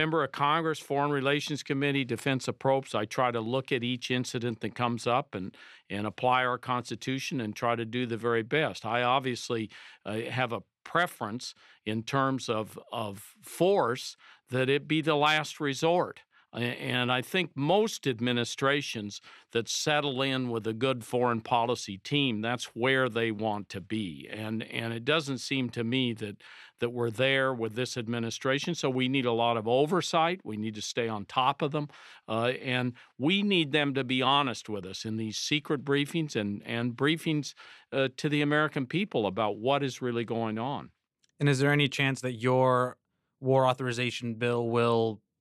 of Congress, Foreign Relations Committee, Defense Approach, I try to look at each incident that comes up and, and apply our Constitution and try to do the very best. I obviously uh, have a preference in terms of, of force that it be the last resort. And I think most administrations that settle in with a good foreign policy team that's where they want to be and and it doesn't seem to me that that we're there with this administration so we need a lot of oversight we need to stay on top of them uh, and we need them to be honest with us in these secret briefings and and briefings uh, to the American people about what is really going on. And is there any chance that your war authorization bill will,